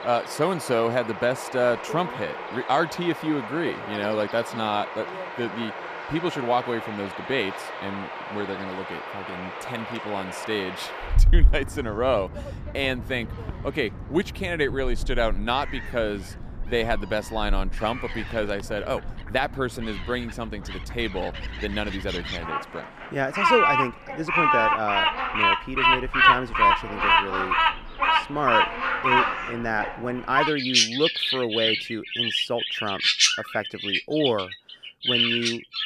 so and so had the best uh, Trump hit. RT, if you agree, you know, like that's not uh, the the people should walk away from those debates and where they're going to look at fucking ten people on stage two nights in a row and think, okay, which candidate really stood out not because they had the best line on Trump, but because I said, oh, that person is bringing something to the table that none of these other candidates bring yeah, it's also, i think, there's a point that uh, mayor pete has made a few times, which i actually think is really smart, in that when either you look for a way to insult trump effectively or when you